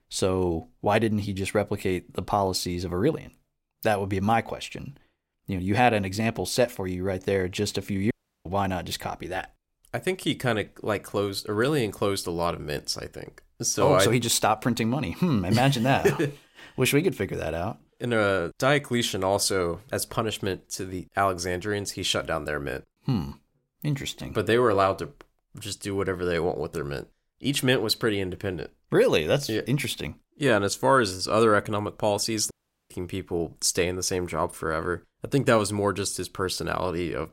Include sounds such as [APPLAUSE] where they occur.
So why didn't he just replicate the policies of Aurelian? That would be my question. You know, you had an example set for you right there just a few years Why not just copy that? I think he kinda like closed Aurelian closed a lot of mints, I think. So, oh, I- so he just stopped printing money. Hmm, imagine that. [LAUGHS] [LAUGHS] Wish we could figure that out. And a Diocletian, also as punishment to the Alexandrians, he shut down their mint. hmm interesting, but they were allowed to just do whatever they want with their mint. Each mint was pretty independent really that's yeah. interesting. yeah, and as far as his other economic policies making people stay in the same job forever, I think that was more just his personality of